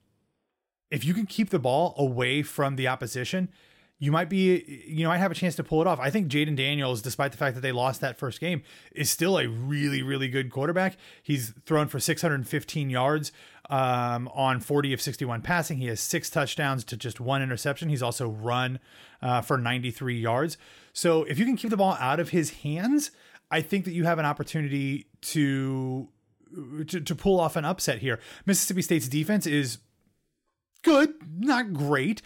if you can keep the ball away from the opposition you might be, you know, I have a chance to pull it off. I think Jaden Daniels, despite the fact that they lost that first game, is still a really, really good quarterback. He's thrown for six hundred and fifteen yards um, on forty of sixty-one passing. He has six touchdowns to just one interception. He's also run uh, for ninety-three yards. So if you can keep the ball out of his hands, I think that you have an opportunity to to, to pull off an upset here. Mississippi State's defense is. Good, not great.